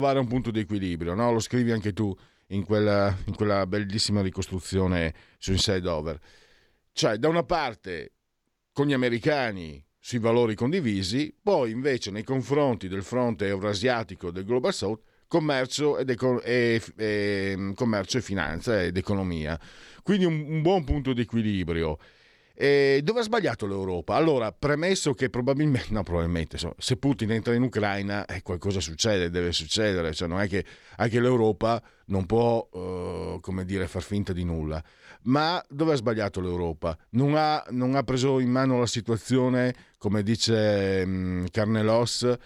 un punto di equilibrio, no? lo scrivi anche tu in quella, in quella bellissima ricostruzione su Inside Over. Cioè, da una parte con gli americani sui valori condivisi, poi invece nei confronti del fronte eurasiatico, del Global South, commercio, ed eco- e, e, um, commercio e finanza ed economia. Quindi un, un buon punto di equilibrio. E dove ha sbagliato l'Europa? Allora, premesso che probabilmente, no probabilmente, insomma, se Putin entra in Ucraina eh, qualcosa succede, deve succedere, cioè non è che anche l'Europa non può, uh, come dire, far finta di nulla, ma dove ha sbagliato l'Europa? Non ha, non ha preso in mano la situazione come dice um, Carnelos?